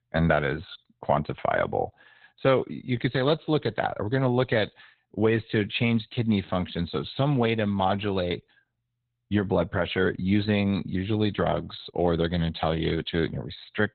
And that is quantifiable. So you could say, let's look at that. We're going to look at ways to change kidney function. So, some way to modulate your blood pressure using usually drugs, or they're going to tell you to you know,